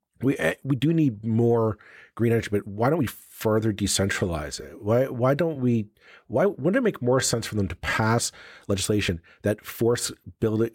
We we do need more green energy, but why don't we further decentralize it? Why why don't we why wouldn't it make more sense for them to pass legislation that force